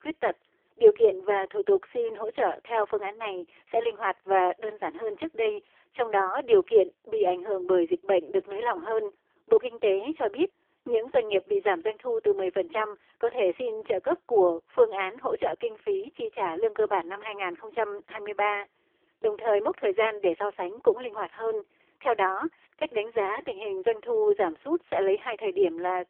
khuyết tật điều kiện và thủ tục xin hỗ trợ theo phương án này sẽ linh hoạt và đơn giản hơn trước đây trong đó điều kiện bị ảnh hưởng bởi dịch bệnh được nới lỏng hơn bộ kinh tế cho biết những doanh nghiệp bị giảm doanh thu từ 10% có thể xin trợ cấp của phương án hỗ trợ kinh phí chi trả lương cơ bản năm 2023. Đồng thời mốc thời gian để so sánh cũng linh hoạt hơn. Theo đó, cách đánh giá tình hình doanh thu giảm sút sẽ lấy hai thời điểm là